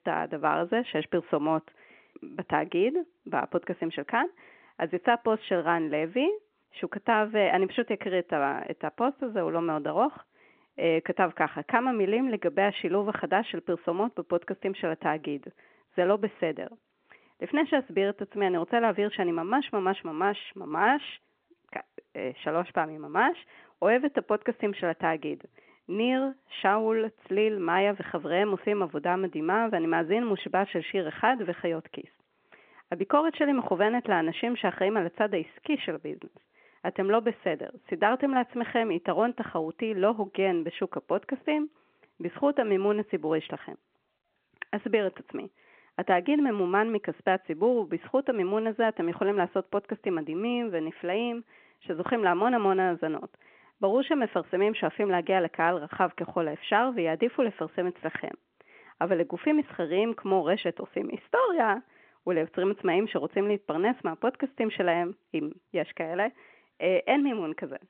את הדבר הזה, שיש פרסומות בתאגיד, בפודקאסים של כאן, אז יצא פוסט של רן לוי, שהוא כתב, אני פשוט אקריא את, ה... את הפוסט הזה, הוא לא מאוד ארוך. כתב ככה, כמה מילים לגבי השילוב החדש של פרסומות בפודקאסטים של התאגיד. זה לא בסדר. לפני שאסביר את עצמי, אני רוצה להבהיר שאני ממש ממש ממש ממש, שלוש פעמים ממש, אוהבת את הפודקאסטים של התאגיד. ניר, שאול, צליל, מאיה וחבריהם עושים עבודה מדהימה, ואני מאזין מושבע של שיר אחד וחיות כיס. הביקורת שלי מכוונת לאנשים שאחראים על הצד העסקי של הביזנס. אתם לא בסדר, סידרתם לעצמכם יתרון תחרותי לא הוגן בשוק הפודקאסטים? בזכות המימון הציבורי שלכם. אסביר את עצמי, התאגיד ממומן מכספי הציבור ובזכות המימון הזה אתם יכולים לעשות פודקאסטים מדהימים ונפלאים שזוכים להמון המון האזנות. ברור שמפרסמים שואפים להגיע לקהל רחב ככל האפשר ויעדיפו לפרסם אצלכם. אבל לגופים מסחריים כמו רשת עושים היסטוריה וליוצרים עצמאים שרוצים להתפרנס מהפודקאסטים שלהם, אם יש כאלה, אין מימון כזה,